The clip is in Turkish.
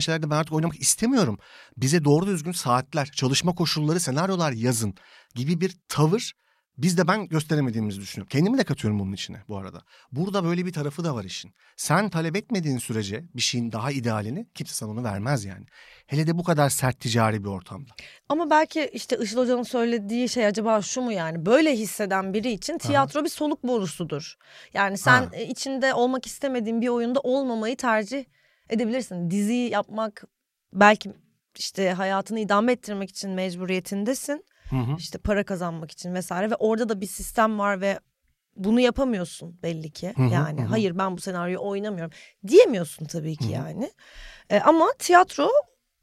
şeylerde ben artık oynamak istemiyorum bize doğru düzgün saatler çalışma koşulları senaryolar yazın gibi bir tavır biz de ben gösteremediğimizi düşünüyorum. Kendimi de katıyorum bunun içine bu arada. Burada böyle bir tarafı da var işin. Sen talep etmediğin sürece bir şeyin daha idealini kimse sana vermez yani. Hele de bu kadar sert ticari bir ortamda. Ama belki işte Işıl Hoca'nın söylediği şey acaba şu mu yani? Böyle hisseden biri için tiyatro ha. bir soluk borusudur. Yani sen ha. içinde olmak istemediğin bir oyunda olmamayı tercih edebilirsin. Diziyi yapmak belki işte hayatını idam ettirmek için mecburiyetindesin. Hı-hı. işte para kazanmak için vesaire ve orada da bir sistem var ve bunu yapamıyorsun belli ki hı-hı, yani hı-hı. hayır ben bu senaryoyu oynamıyorum diyemiyorsun tabii ki hı-hı. yani e, ama tiyatro